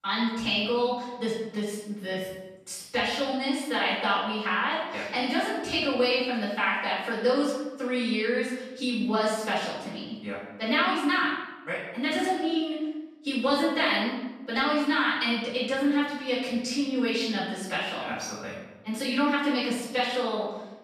untangle this this the specialness that I thought we had. Yep. And it doesn't take away from the fact that for those three years he was special to me yep but now he's not right and that doesn't mean he wasn't then but now he's not and it, it doesn't have to be a continuation of the special absolutely and so you don't have to make a special